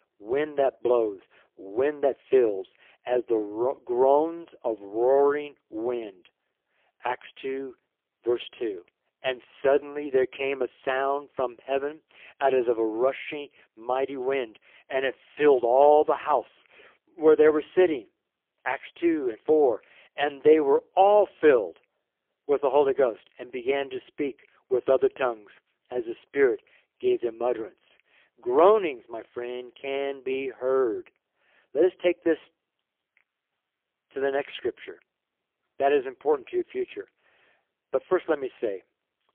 wind that blows, wind that fills as the ro- groans of roaring wind. Acts 2, verse 2. And suddenly there came a sound from heaven, as of a rushing mighty wind, and it filled all the house where they were sitting. Acts 2 and 4, and they were all filled with the Holy Ghost and began to speak with other tongues as the Spirit gave them utterance. Groanings, my friend, can be heard. Let us take this to the next scripture that is important to your future. But first, let me say,